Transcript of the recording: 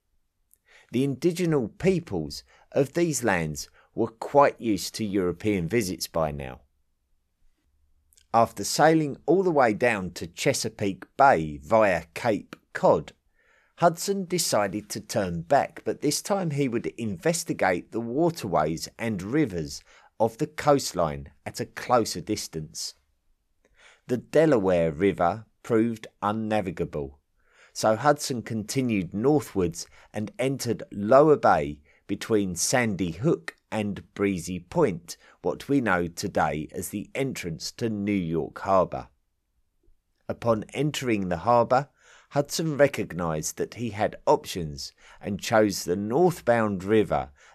the indigenous peoples of these lands were quite used to european visits by now. after sailing all the way down to chesapeake bay via cape cod. Hudson decided to turn back, but this time he would investigate the waterways and rivers of the coastline at a closer distance. The Delaware River proved unnavigable, so Hudson continued northwards and entered Lower Bay between Sandy Hook and Breezy Point, what we know today as the entrance to New York Harbor. Upon entering the harbor, Hudson recognized that he had options and chose the northbound river